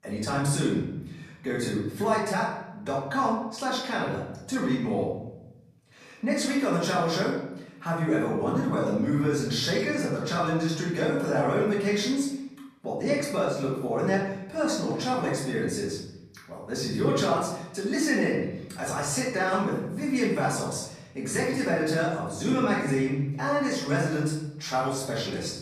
anytime soon. Go to flytap.com/canada to read more. Next week on the Travel Show, have you ever wondered where the movers and shakers of the travel industry go for their own vacations? What the experts look for in their personal travel experiences. Well, this is your chance to listen in as I sit down with Vivian Vassos, executive editor of Zuma magazine and its resident travel specialist.